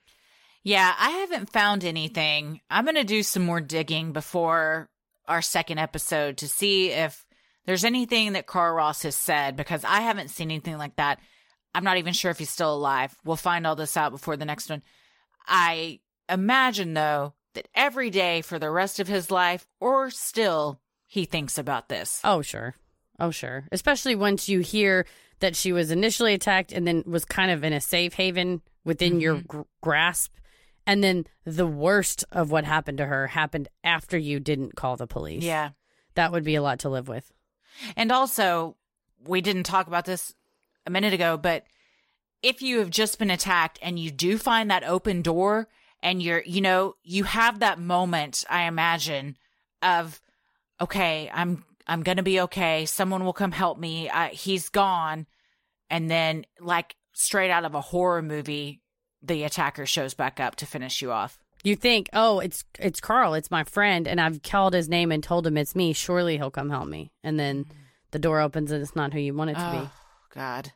yeah i haven't found anything i'm going to do some more digging before our second episode to see if there's anything that Carl Ross has said because I haven't seen anything like that. I'm not even sure if he's still alive. We'll find all this out before the next one. I imagine, though, that every day for the rest of his life or still he thinks about this. Oh, sure. Oh, sure. Especially once you hear that she was initially attacked and then was kind of in a safe haven within mm-hmm. your g- grasp. And then the worst of what happened to her happened after you didn't call the police. Yeah. That would be a lot to live with and also we didn't talk about this a minute ago but if you have just been attacked and you do find that open door and you're you know you have that moment i imagine of okay i'm i'm gonna be okay someone will come help me I, he's gone and then like straight out of a horror movie the attacker shows back up to finish you off you think, "Oh, it's it's Carl, it's my friend, and I've called his name and told him it's me, surely he'll come help me." And then the door opens and it's not who you want it to oh, be. God.